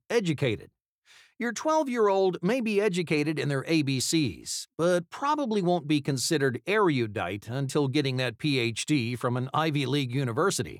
educated. Your 12 year old may be educated in their ABCs, but probably won't be considered erudite until getting that PhD from an Ivy League university.